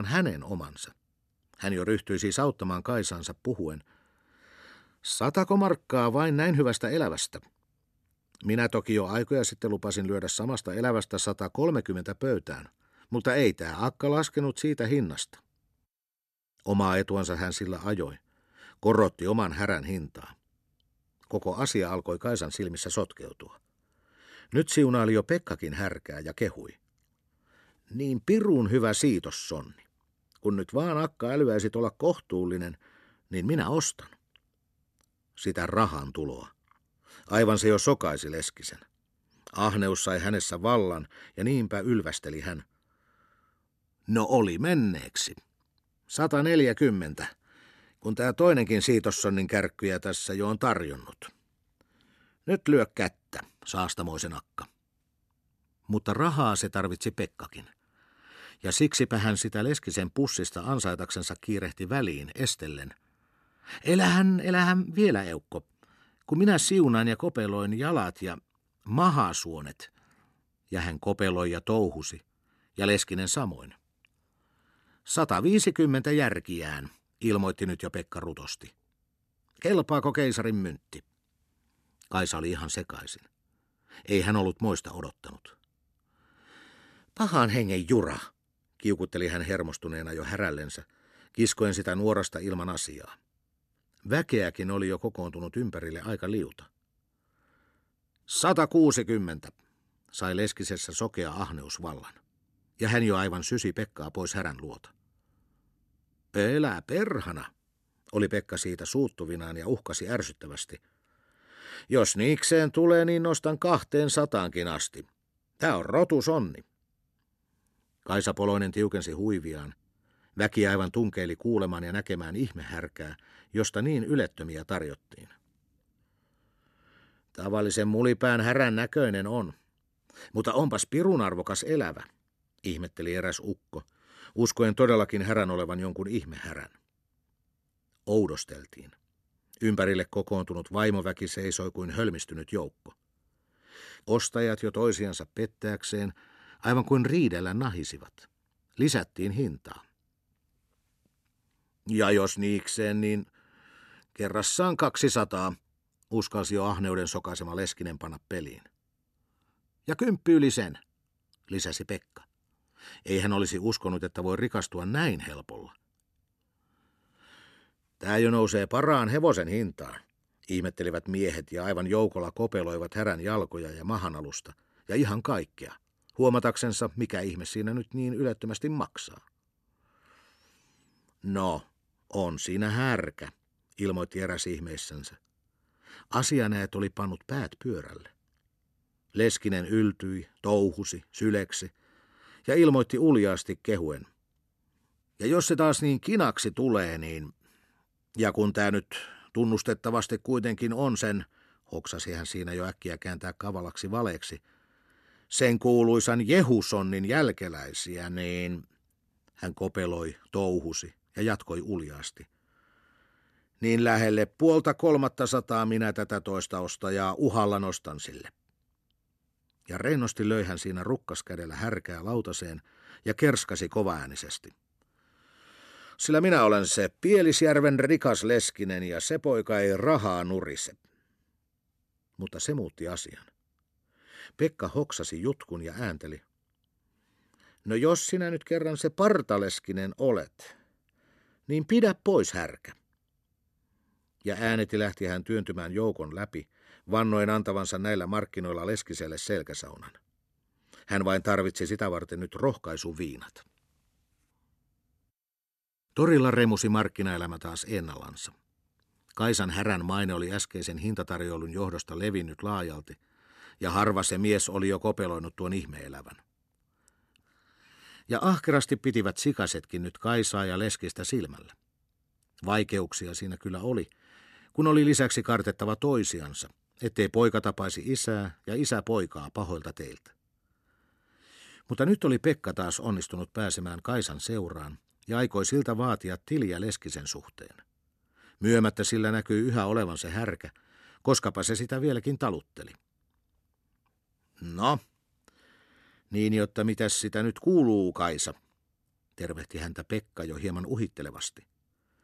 hänen omansa. Hän jo ryhtyi siis auttamaan Kaisansa puhuen. Satako markkaa vain näin hyvästä elävästä? Minä toki jo aikoja sitten lupasin lyödä samasta elävästä 130 pöytään, mutta ei tämä akka laskenut siitä hinnasta. Omaa etuansa hän sillä ajoi, korotti oman härän hintaa. Koko asia alkoi Kaisan silmissä sotkeutua. Nyt oli jo Pekkakin härkää ja kehui. Niin pirun hyvä siitossonni. Kun nyt vaan akka älyäisit olla kohtuullinen, niin minä ostan. Sitä rahan tuloa. Aivan se jo sokaisi leskisen. Ahneus sai hänessä vallan ja niinpä ylvästeli hän. No oli menneeksi. Sata neljäkymmentä, kun tämä toinenkin siitossonnin kärkkyä tässä jo on tarjonnut. Nyt lyö kättä, saastamoisen akka. Mutta rahaa se tarvitsi Pekkakin. Ja siksipä hän sitä leskisen pussista ansaitaksensa kiirehti väliin estellen. Elähän, elähän vielä, Eukko, kun minä siunaan ja kopeloin jalat ja mahasuonet. Ja hän kopeloi ja touhusi, ja leskinen samoin. 150 järkiään, ilmoitti nyt jo Pekka rutosti. Kelpaako keisarin myntti? Kaisa oli ihan sekaisin. Ei hän ollut moista odottanut. Pahan hengen jura, kiukutteli hän hermostuneena jo herällensä kiskoen sitä nuorasta ilman asiaa. Väkeäkin oli jo kokoontunut ympärille aika liuta. 160 sai leskisessä sokea ahneusvallan, ja hän jo aivan sysi Pekkaa pois härän luota. Elää perhana, oli Pekka siitä suuttuvinaan ja uhkasi ärsyttävästi, jos niikseen tulee, niin nostan kahteen sataankin asti. Tämä on rotus onni. Kaisa Poloinen tiukensi huiviaan. Väki aivan tunkeeli kuulemaan ja näkemään ihmehärkää, josta niin ylettömiä tarjottiin. Tavallisen mulipään härän näköinen on, mutta onpas pirun arvokas elävä, ihmetteli eräs ukko, uskoen todellakin härän olevan jonkun ihmehärän. Oudosteltiin. Ympärille kokoontunut vaimoväki seisoi kuin hölmistynyt joukko. Ostajat jo toisiansa pettääkseen, aivan kuin riidellä nahisivat. Lisättiin hintaa. Ja jos niikseen, niin kerrassaan kaksi sataa, uskalsi jo ahneuden sokaisema leskinen panna peliin. Ja kymppi yli sen, lisäsi Pekka. Ei hän olisi uskonut, että voi rikastua näin helpolla. Tämä jo nousee paraan hevosen hintaan, ihmettelivät miehet ja aivan joukolla kopeloivat herän jalkoja ja mahanalusta ja ihan kaikkea, huomataksensa mikä ihme siinä nyt niin yllättömästi maksaa. No, on siinä härkä, ilmoitti eräs ihmeissänsä. Asianäät oli pannut päät pyörälle. Leskinen yltyi, touhusi, syleksi ja ilmoitti uljaasti kehuen. Ja jos se taas niin kinaksi tulee, niin... Ja kun tämä nyt tunnustettavasti kuitenkin on sen, hoksasi hän siinä jo äkkiä kääntää kavallaksi valeksi, sen kuuluisan Jehusonnin jälkeläisiä, niin hän kopeloi, touhusi ja jatkoi uljaasti. Niin lähelle puolta kolmatta sataa minä tätä toista ja uhalla nostan sille. Ja reinosti löi hän siinä rukkaskädellä härkää lautaseen ja kerskasi kovaäänisesti sillä minä olen se Pielisjärven rikas leskinen ja se poika ei rahaa nurise. Mutta se muutti asian. Pekka hoksasi jutkun ja äänteli. No jos sinä nyt kerran se partaleskinen olet, niin pidä pois härkä. Ja ääneti lähti hän työntymään joukon läpi, vannoin antavansa näillä markkinoilla leskiselle selkäsaunan. Hän vain tarvitsi sitä varten nyt rohkaisuviinat. Torilla Remusi markkinaelämä taas ennalansa. Kaisan härän maine oli äskeisen hintatarjoulun johdosta levinnyt laajalti ja harva se mies oli jo kopeloinut tuon ihmeelävän. Ja ahkerasti pitivät sikasetkin nyt Kaisaa ja Leskistä silmällä. Vaikeuksia siinä kyllä oli kun oli lisäksi kartettava toisiansa ettei poika tapaisi isää ja isä poikaa pahoilta teiltä. Mutta nyt oli Pekka taas onnistunut pääsemään Kaisan seuraan ja aikoi siltä vaatia tiliä leskisen suhteen. Myömättä sillä näkyy yhä olevan se härkä, koskapa se sitä vieläkin talutteli. No, niin jotta mitäs sitä nyt kuuluu, Kaisa, tervehti häntä Pekka jo hieman uhittelevasti.